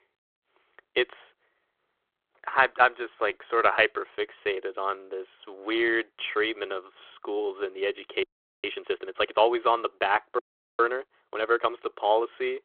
It's, I'm just like sort of hyper fixated on this weird treatment of schools and the education system. It's like it's always on the back burner whenever it comes to policy.